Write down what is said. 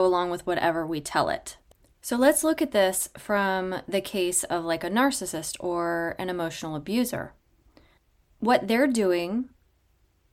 along with whatever we tell it. So let's look at this from the case of like a narcissist or an emotional abuser. What they're doing